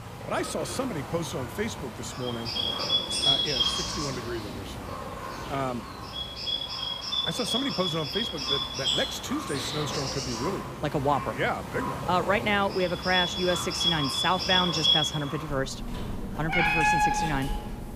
but I saw somebody post it on Facebook this morning. Uh, yeah, it's 61 degrees in here, Sam. Um, I saw somebody post it on Facebook that, that next Tuesday snowstorm could be really. Like a whopper. Yeah, a big one. Uh, right now, we have a crash US 69 southbound just past 151st, 151st and